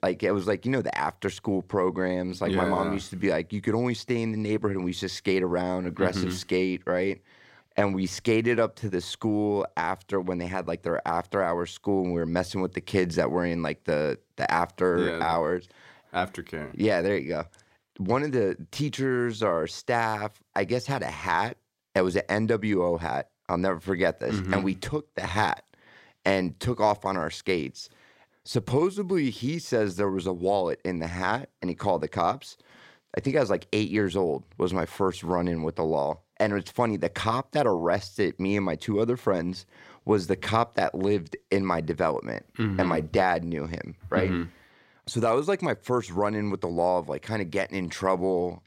like it was like you know the after school programs. Like yeah, my mom yeah. used to be like, you could only stay in the neighborhood, and we used to skate around, aggressive mm-hmm. skate, right? And we skated up to the school after when they had like their after hours school, and we were messing with the kids that were in like the the after hours, yeah, aftercare. Yeah, there you go. One of the teachers or staff, I guess, had a hat. It was an NWO hat. I'll never forget this. Mm-hmm. And we took the hat and took off on our skates. Supposedly, he says there was a wallet in the hat and he called the cops. I think I was like eight years old, was my first run in with the law. And it's funny, the cop that arrested me and my two other friends was the cop that lived in my development mm-hmm. and my dad knew him, right? Mm-hmm. So that was like my first run in with the law of like kind of getting in trouble.